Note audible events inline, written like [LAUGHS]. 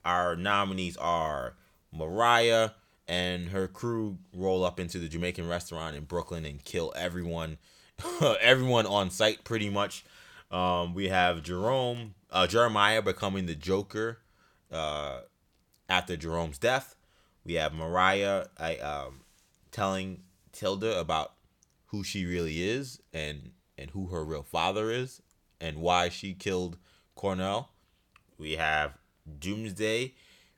our nominees are mariah and her crew roll up into the jamaican restaurant in brooklyn and kill everyone [LAUGHS] everyone on site pretty much um, we have jerome uh, jeremiah becoming the joker uh, after jerome's death we have mariah i um telling tilda about who she really is and and who her real father is and why she killed cornell we have doomsday